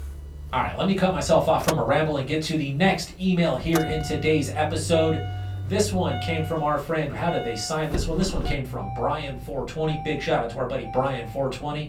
All right, let me cut myself off from a ramble and get to the next email here in today's episode. This one came from our friend. How did they sign this one? This one came from Brian420. Big shout out to our buddy Brian420.